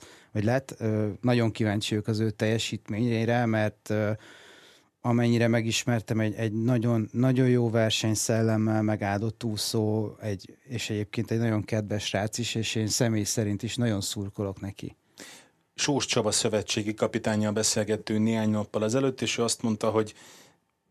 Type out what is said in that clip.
vagy lett. Nagyon kíváncsi az ő teljesítményére, mert amennyire megismertem, egy, egy nagyon, nagyon jó versenyszellemmel megáldott úszó, egy, és egyébként egy nagyon kedves rác is, és én személy szerint is nagyon szurkolok neki. Sós Csaba szövetségi kapitánya beszélgető néhány nappal ezelőtt, és ő azt mondta, hogy